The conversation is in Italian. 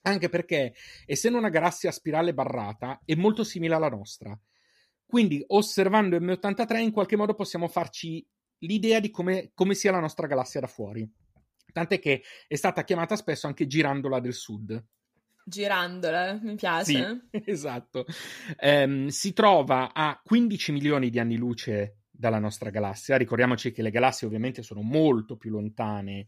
anche perché essendo una galassia a spirale barrata è molto simile alla nostra. Quindi, osservando M83, in qualche modo possiamo farci l'idea di come, come sia la nostra galassia da fuori. Tant'è che è stata chiamata spesso anche Girandola del Sud. Girandola, mi piace. Sì, esatto. Um, si trova a 15 milioni di anni luce dalla nostra galassia. Ricordiamoci che le galassie ovviamente sono molto più lontane